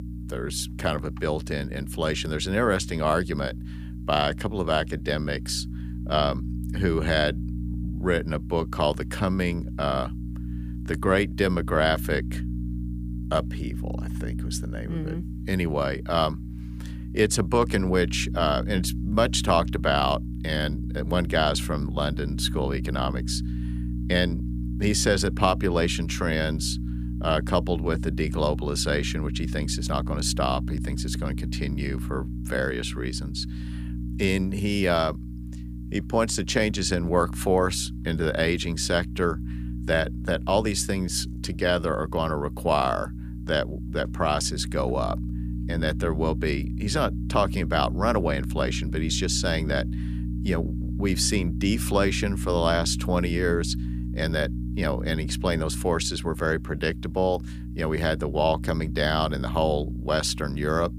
there's kind of a built-in inflation. There's an interesting argument by a couple of academics. Um, who had written a book called The Coming, uh, The Great Demographic Upheaval, I think was the name mm-hmm. of it. Anyway, um, it's a book in which, uh, and it's much talked about, and one guy's from London School of Economics, and he says that population trends uh, coupled with the deglobalization, which he thinks is not going to stop, he thinks it's going to continue for various reasons. And he, uh, he points to changes in workforce into the aging sector, that, that all these things together are going to require that that prices go up and that there will be he's not talking about runaway inflation, but he's just saying that, you know, we've seen deflation for the last twenty years and that, you know, and he explained those forces were very predictable. You know, we had the wall coming down and the whole Western Europe